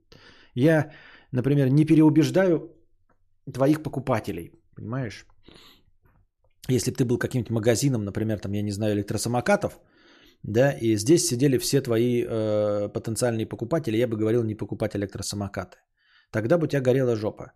я, например, не переубеждаю твоих покупателей. Понимаешь? Если бы ты был каким-нибудь магазином, например, там, я не знаю, электросамокатов, да, и здесь сидели все твои э, потенциальные покупатели, я бы говорил не покупать электросамокаты. Тогда бы у тебя горела жопа.